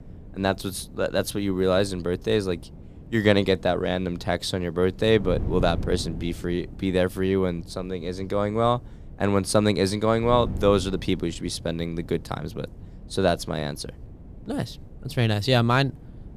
And that's what's, that's what you realize in birthdays like you're gonna get that random text on your birthday, but will that person be for you, Be there for you when something isn't going well? And when something isn't going well, those are the people you should be spending the good times with. So that's my answer. Nice, that's very nice. Yeah, mine,